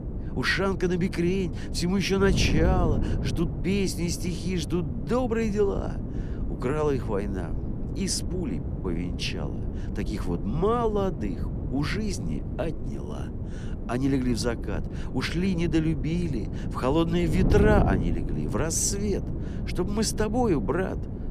Ушанка на бекрень, всему еще начало, Ждут песни и стихи, ждут добрые дела. Украла их война и с пулей повенчала, Таких вот молодых у жизни отняла. Они легли в закат, ушли, недолюбили, В холодные ветра они легли, в рассвет, Чтобы мы с тобою, брат,